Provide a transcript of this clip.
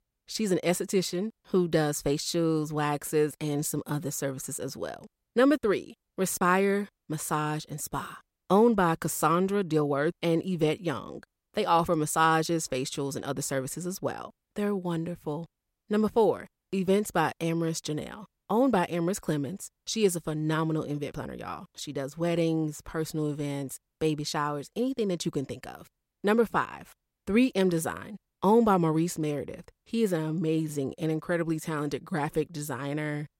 She's an esthetician who does face shoes, waxes, and some other services as well. Number three, Respire Massage and Spa. Owned by Cassandra Dilworth and Yvette Young. They offer massages, facials, and other services as well. They're wonderful. Number four, Events by Amaris Janelle. Owned by Amaris Clements. She is a phenomenal event planner, y'all. She does weddings, personal events, baby showers, anything that you can think of. Number five, 3M Design. Owned by Maurice Meredith. He is an amazing and incredibly talented graphic designer,